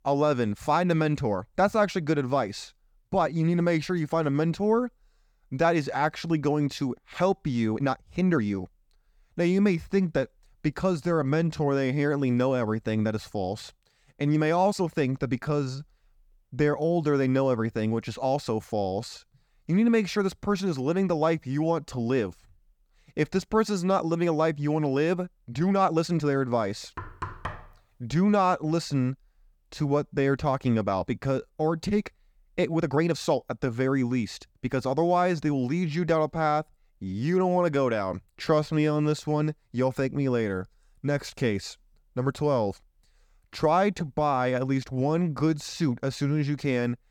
11, find a mentor. That's actually good advice, but you need to make sure you find a mentor that is actually going to help you, not hinder you. Now, you may think that because they're a mentor they inherently know everything that is false and you may also think that because they're older they know everything which is also false you need to make sure this person is living the life you want to live if this person is not living a life you want to live do not listen to their advice do not listen to what they are talking about because or take it with a grain of salt at the very least because otherwise they will lead you down a path, you don't want to go down. Trust me on this one. You'll thank me later. Next case, number 12. Try to buy at least one good suit as soon as you can